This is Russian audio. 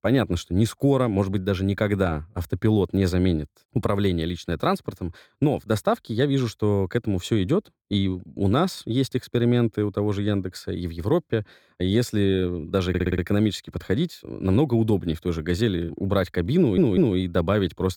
понятно, что не скоро, может быть, даже никогда автопилот не заменит управление личным транспортом, но в доставке я вижу, что к этому все идет, и у нас есть эксперименты у того же Яндекса, и в Европе. Если даже экономически подходить, намного удобнее в той же «Газели» убрать кабину и добавить